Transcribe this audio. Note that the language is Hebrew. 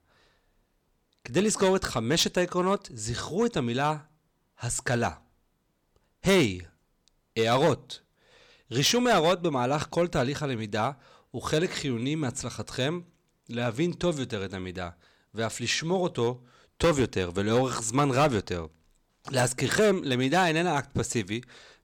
כדי לזכור את חמשת העקרונות, זכרו את המילה השכלה. היי, hey", הערות. רישום הערות במהלך כל תהליך הלמידה הוא חלק חיוני מהצלחתכם להבין טוב יותר את המידה, ואף לשמור אותו טוב יותר ולאורך זמן רב יותר. להזכירכם, למידה איננה אקט פסיבי,